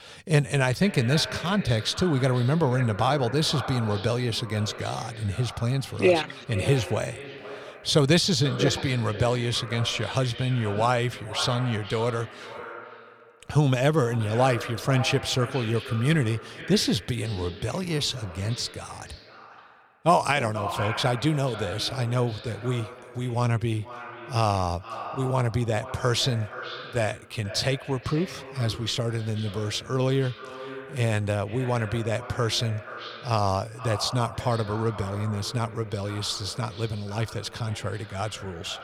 and, and I think in this context too, we got to remember we're in the Bible, this is being rebellious against God and His plans for yeah. us and His way. So this isn't yeah. just being rebellious against your husband, your wife, your son, your daughter. Whomever in your life, your friendship circle, your community, this is being rebellious against God. Oh, I don't know, folks. I do know this. I know that we we want to be uh, we want to be that person that can take reproof, as we started in the verse earlier, and uh, we want to be that person uh, that's not part of a rebellion, that's not rebellious, that's not living a life that's contrary to God's rules.